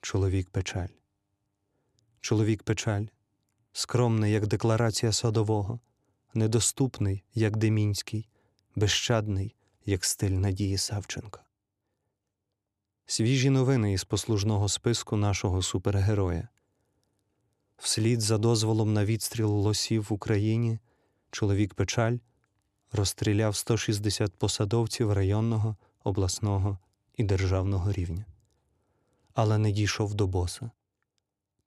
чоловік печаль. Чоловік печаль скромний, як декларація садового, недоступний, як Демінський, безщадний, як стиль надії Савченка. Свіжі новини із послужного списку нашого супергероя. Вслід за дозволом на відстріл лосів в Україні чоловік печаль розстріляв 160 посадовців районного, обласного і державного рівня, але не дійшов до боса,